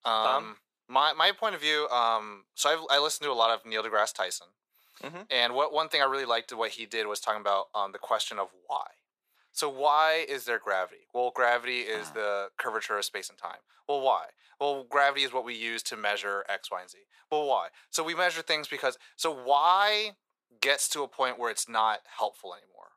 Um, um, my, my point of view, um, so I've, I listened to a lot of Neil deGrasse Tyson mm-hmm. and what one thing I really liked what he did was talking about on um, the question of why. So why is there gravity? Well, gravity is mm-hmm. the curvature of space and time. Well, why? well gravity is what we use to measure x y and z Well, why so we measure things because so why gets to a point where it's not helpful anymore